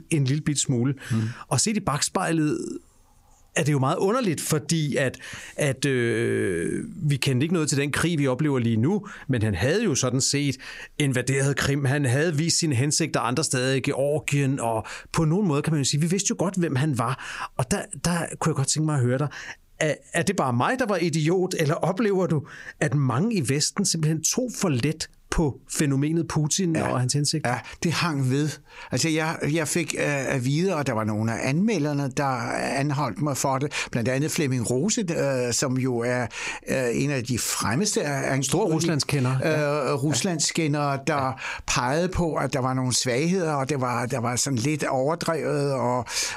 en lille bit smule. Mm. Og set i bagspejlet er det jo meget underligt, fordi at, at øh, vi kendte ikke noget til den krig, vi oplever lige nu, men han havde jo sådan set invaderet Krim, han havde vist sine hensigter andre steder i Georgien, og på nogen måde kan man jo sige, vi vidste jo godt, hvem han var. Og der, der kunne jeg godt tænke mig at høre dig. Er, er det bare mig, der var idiot, eller oplever du at mange i Vesten simpelthen tog for let på fænomenet Putin ja. og hans indsigt? Ja, det hang ved. Altså, jeg, jeg fik uh, at vide, og der var nogle af anmelderne, der anholdt mig for det. Blandt andet Flemming Rose, uh, som jo er uh, en af de fremmeste store angri- kender ja. uh, der ja. pegede på, at der var nogle svagheder, og det var der var sådan lidt overdrevet, og